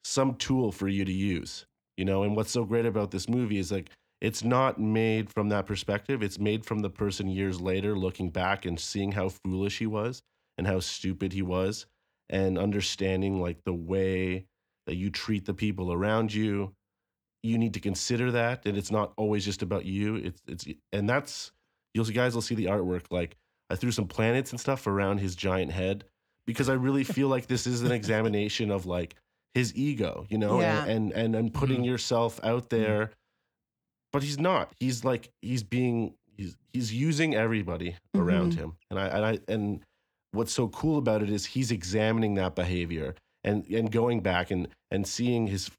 some tool for you to use you know, and what's so great about this movie is like it's not made from that perspective. It's made from the person years later, looking back and seeing how foolish he was, and how stupid he was, and understanding like the way that you treat the people around you. You need to consider that, and it's not always just about you. It's it's, and that's you guys will see the artwork. Like I threw some planets and stuff around his giant head because I really feel like this is an examination of like his ego you know yeah. and and and putting mm-hmm. yourself out there mm-hmm. but he's not he's like he's being he's he's using everybody mm-hmm. around him and i and i and what's so cool about it is he's examining that behavior and and going back and and seeing his,